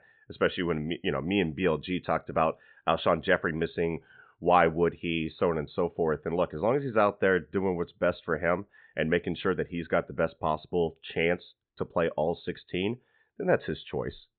Especially when you know me and BLG talked about Alshon Jeffrey missing. Why would he? So on and so forth. And look, as long as he's out there doing what's best for him and making sure that he's got the best possible chance to play all sixteen, then that's his choice.